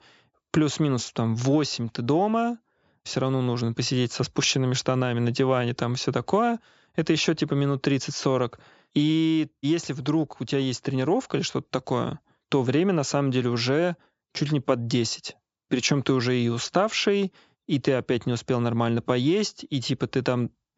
Плюс-минус там 8 ты дома. Все равно нужно посидеть со спущенными штанами на диване, там все такое. Это еще типа минут 30-40. И если вдруг у тебя есть тренировка или что-то такое, то время на самом деле уже чуть ли не под 10. Причем ты уже и уставший, и ты опять не успел нормально поесть, и типа ты там